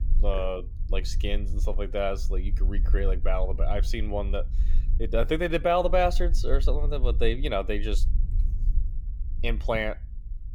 yeah. like skins and stuff like that. So like you could recreate like Battle of the Bast- I've seen one that they, I think they did Battle of the Bastards or something like that. But they you know they just implant